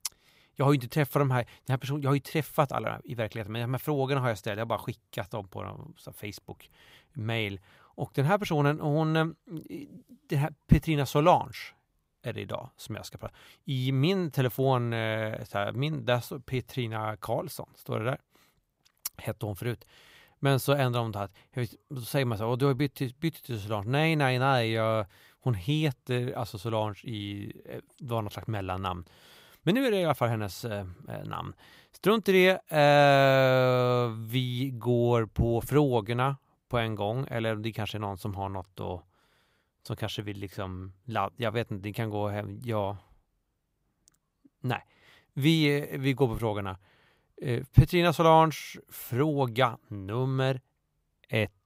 jag har ju inte träffat de här, den här personen, jag har ju träffat alla här, i verkligheten, men de här frågorna har jag ställt, jag har bara skickat dem på de, Facebook, mail Och den här personen, hon, det här Petrina Solange är det idag som jag ska prata I min telefon, så här, min, där står Petrina Karlsson, står det där. Hette hon förut. Men så ändrade hon det här. Då säger man så här, och du har bytt, bytt till Solange? Nej, nej, nej, jag, hon heter alltså Solange i, ett var något slags mellannamn. Men nu är det i alla fall hennes äh, namn. Strunt i det. Äh, vi går på frågorna på en gång. Eller det kanske är någon som har något och som kanske vill liksom Jag vet inte, Det kan gå hem. Ja. Nej, vi, vi går på frågorna. Petrina Solans fråga nummer